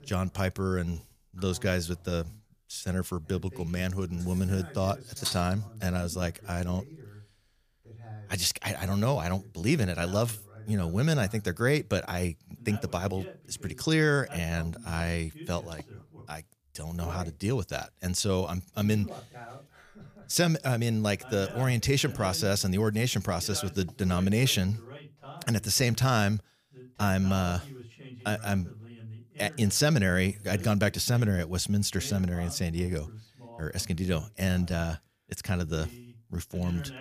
john piper and those guys with the center for biblical manhood and womanhood thought at the time and i was like i don't i just I, I don't know i don't believe in it i love you know women i think they're great but i think the bible is pretty clear and i felt like i don't know how to deal with that and so i'm i'm in i mean like the orientation process and the ordination process with the denomination and at the same time i'm uh I, i'm in seminary i'd gone back to seminary at westminster seminary in san diego or escondido and uh it's kind of the reformed